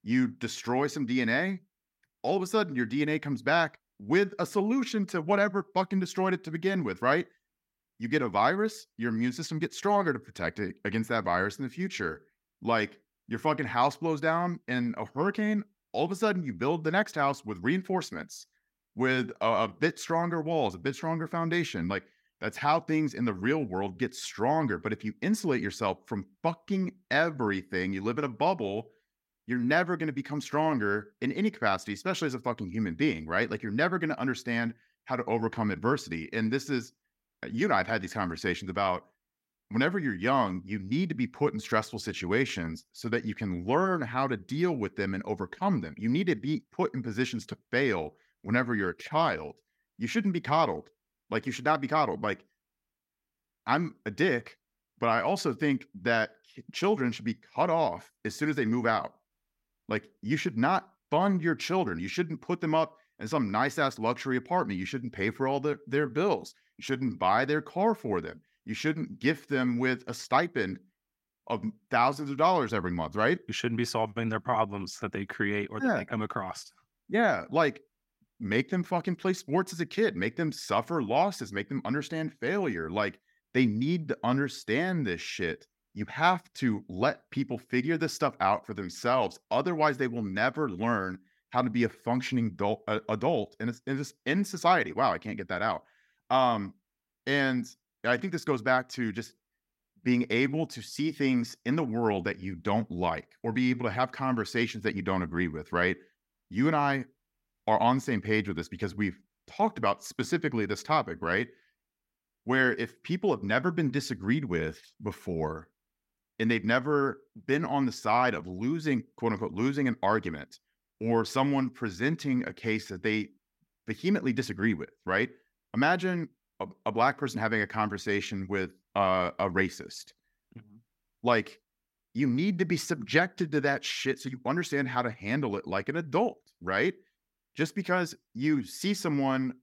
You destroy some DNA. All of a sudden your DNA comes back with a solution to whatever fucking destroyed it to begin with, right? You get a virus, your immune system gets stronger to protect it against that virus in the future. Like your fucking house blows down in a hurricane, all of a sudden you build the next house with reinforcements, with a, a bit stronger walls, a bit stronger foundation. Like that's how things in the real world get stronger, but if you insulate yourself from fucking everything, you live in a bubble. You're never going to become stronger in any capacity, especially as a fucking human being, right? Like, you're never going to understand how to overcome adversity. And this is, you and I've had these conversations about whenever you're young, you need to be put in stressful situations so that you can learn how to deal with them and overcome them. You need to be put in positions to fail whenever you're a child. You shouldn't be coddled. Like, you should not be coddled. Like, I'm a dick, but I also think that children should be cut off as soon as they move out. Like you should not fund your children. You shouldn't put them up in some nice ass luxury apartment. You shouldn't pay for all the, their bills. You shouldn't buy their car for them. You shouldn't gift them with a stipend of thousands of dollars every month, right? You shouldn't be solving their problems that they create or that yeah. they come across. Yeah. Like make them fucking play sports as a kid. Make them suffer losses. Make them understand failure. Like they need to understand this shit. You have to let people figure this stuff out for themselves. Otherwise, they will never learn how to be a functioning adult in, this, in, this, in society. Wow, I can't get that out. Um, and I think this goes back to just being able to see things in the world that you don't like or be able to have conversations that you don't agree with, right? You and I are on the same page with this because we've talked about specifically this topic, right? Where if people have never been disagreed with before, and they've never been on the side of losing, quote unquote, losing an argument or someone presenting a case that they vehemently disagree with, right? Imagine a, a Black person having a conversation with uh, a racist. Mm-hmm. Like, you need to be subjected to that shit so you understand how to handle it like an adult, right? Just because you see someone